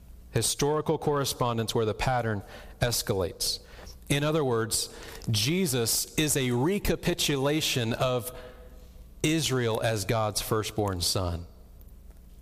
Historical correspondence where the pattern escalates. In other words, Jesus is a recapitulation of Israel as God's firstborn son.